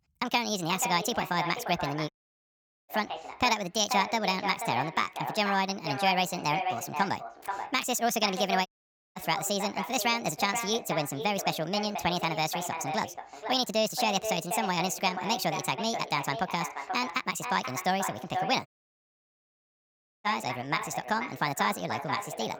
I'm currently using the Assegai 2.5 Max Grip in the new front, paired up with a DHR Double Down Max Tear on the back. And for general riding and enduro racing, they're an awesome combo. Maxis are also going to be giving away stuff throughout the season. And for this round, there's a chance for you to win some very special Minion 20th Anniversary socks and gloves. All you need to do is to share the episodes in some way on Instagram and make sure that you tag me at Downtime Podcast and at Maxis Bike in the story so we can pick a winner tyres over at maxis.com and find the tyres at your local maxis dealer